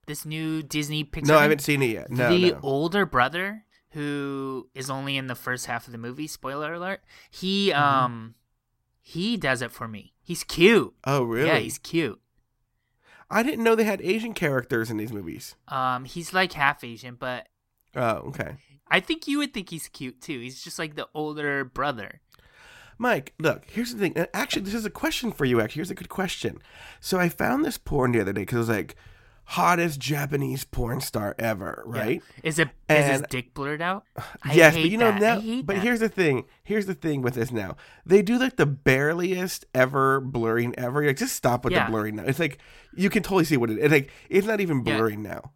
This new Disney Pixar. No, I haven't one? seen it yet. No, the no. older brother, who is only in the first half of the movie (spoiler alert), he mm-hmm. um, he does it for me. He's cute. Oh really? Yeah, he's cute. I didn't know they had Asian characters in these movies. Um, he's like half Asian, but oh, okay. I think you would think he's cute too. He's just like the older brother. Mike, look, here's the thing. Actually, this is a question for you, actually. Here's a good question. So I found this porn the other day because I was like, Hottest Japanese porn star ever, right? Yeah. Is it is and his dick blurred out? I yes, hate but you know, that. now, but that. here's the thing here's the thing with this now. They do like the bareliest ever blurring ever. Like, just stop with yeah. the blurring. now. It's like you can totally see what it is. Like, it's not even blurring yeah. now,